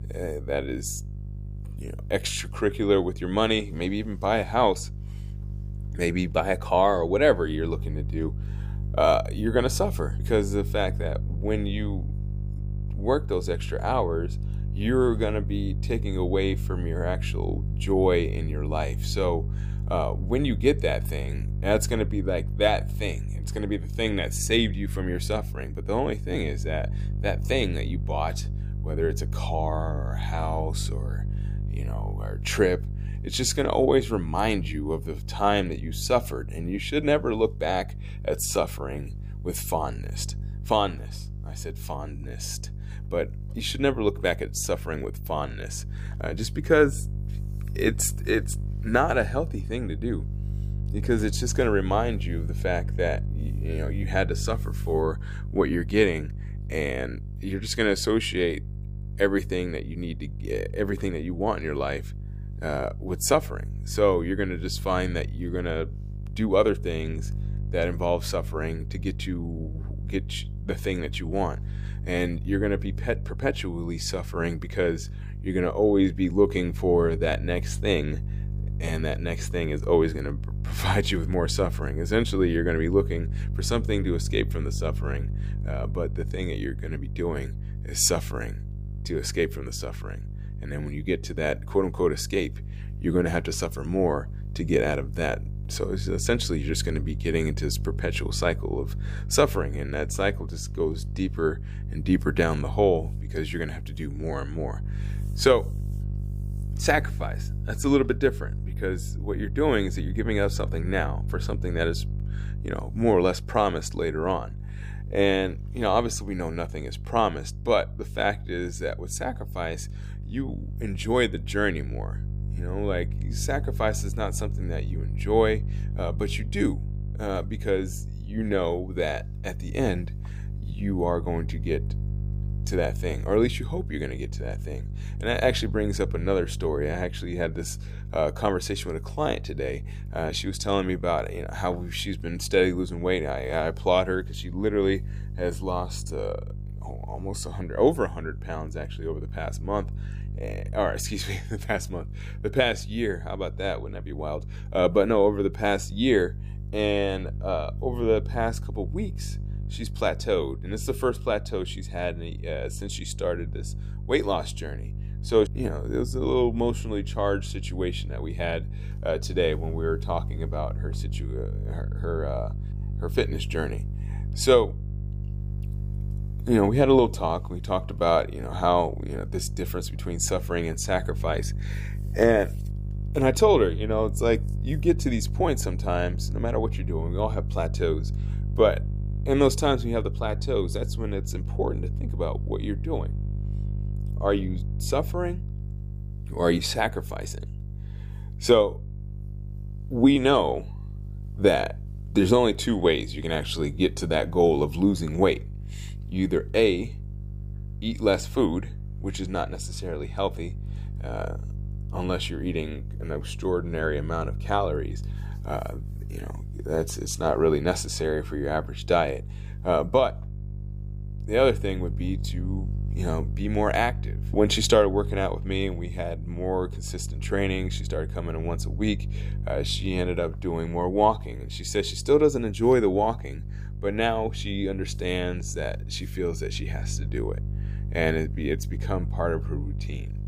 uh, that is, you know, extracurricular with your money. Maybe even buy a house, maybe buy a car or whatever you're looking to do. Uh, you're going to suffer because of the fact that when you work those extra hours, you're going to be taking away from your actual joy in your life. So uh, when you get that thing, that's going to be like that thing. It's going to be the thing that saved you from your suffering. But the only thing is that that thing that you bought, whether it's a car or a house or, you know, or a trip. It's just going to always remind you of the time that you suffered, and you should never look back at suffering with fondness, fondness. I said fondness. but you should never look back at suffering with fondness uh, just because it's it's not a healthy thing to do because it's just going to remind you of the fact that you know you had to suffer for what you're getting, and you're just going to associate everything that you need to get, everything that you want in your life. Uh, with suffering so you're going to just find that you're going to do other things that involve suffering to get you get the thing that you want and you're going to be pet- perpetually suffering because you're going to always be looking for that next thing and that next thing is always going to pr- provide you with more suffering essentially you're going to be looking for something to escape from the suffering uh, but the thing that you're going to be doing is suffering to escape from the suffering and then when you get to that "quote-unquote" escape, you're going to have to suffer more to get out of that. So it's essentially, you're just going to be getting into this perpetual cycle of suffering, and that cycle just goes deeper and deeper down the hole because you're going to have to do more and more. So sacrifice—that's a little bit different because what you're doing is that you're giving up something now for something that is, you know, more or less promised later on. And, you know, obviously we know nothing is promised, but the fact is that with sacrifice, you enjoy the journey more. You know, like sacrifice is not something that you enjoy, uh, but you do uh, because you know that at the end, you are going to get to that thing or at least you hope you're going to get to that thing and that actually brings up another story i actually had this uh, conversation with a client today uh, she was telling me about you know, how she's been steadily losing weight i, I applaud her because she literally has lost uh, almost a hundred over a hundred pounds actually over the past month or excuse me the past month the past year how about that wouldn't that be wild uh, but no over the past year and uh, over the past couple of weeks She's plateaued, and it's the first plateau she's had in the, uh, since she started this weight loss journey. So you know it was a little emotionally charged situation that we had uh today when we were talking about her situ, her her, uh, her fitness journey. So you know we had a little talk. We talked about you know how you know this difference between suffering and sacrifice, and and I told her you know it's like you get to these points sometimes, no matter what you're doing. We all have plateaus, but and those times when you have the plateaus, that's when it's important to think about what you're doing. Are you suffering or are you sacrificing? So we know that there's only two ways you can actually get to that goal of losing weight. You either A, eat less food, which is not necessarily healthy uh, unless you're eating an extraordinary amount of calories. Uh, you know that's it's not really necessary for your average diet uh, but the other thing would be to you know be more active when she started working out with me and we had more consistent training she started coming in once a week uh, she ended up doing more walking and she says she still doesn't enjoy the walking but now she understands that she feels that she has to do it and it be it's become part of her routine